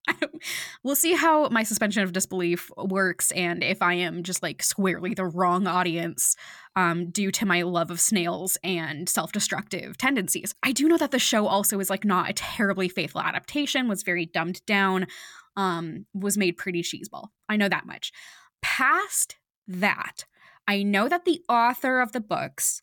We'll see how my suspension of disbelief works and if I am just like squarely the wrong audience um due to my love of snails and self-destructive tendencies. I do know that the show also is like not a terribly faithful adaptation, was very dumbed down, um was made pretty cheeseball. I know that much. Past that, I know that the author of the books